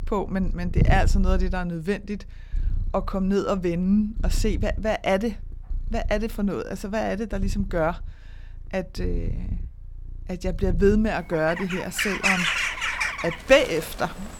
på, men, men det er altså noget af det, der er nødvendigt at komme ned og vende og se, hvad, hvad er det? Hvad er det for noget? Altså, hvad er det, der ligesom gør, at, øh, at jeg bliver ved med at gøre det her, selvom at bagefter,